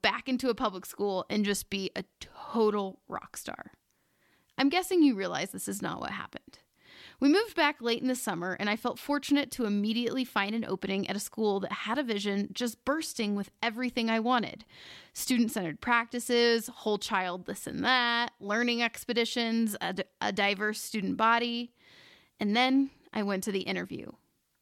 back into a public school and just be a total rock star. I'm guessing you realize this is not what happened. We moved back late in the summer, and I felt fortunate to immediately find an opening at a school that had a vision just bursting with everything I wanted student centered practices, whole child this and that, learning expeditions, a, d- a diverse student body. And then I went to the interview.